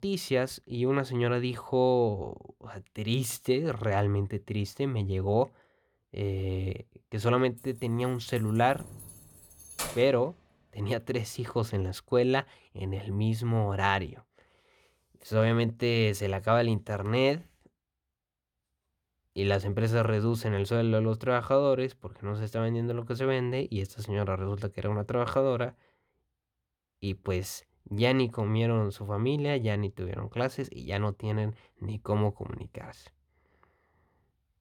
y una señora dijo, triste, realmente triste, me llegó, eh, que solamente tenía un celular, pero tenía tres hijos en la escuela en el mismo horario, Entonces, obviamente se le acaba el internet y las empresas reducen el sueldo a los trabajadores porque no se está vendiendo lo que se vende y esta señora resulta que era una trabajadora y pues ya ni comieron su familia ya ni tuvieron clases y ya no tienen ni cómo comunicarse,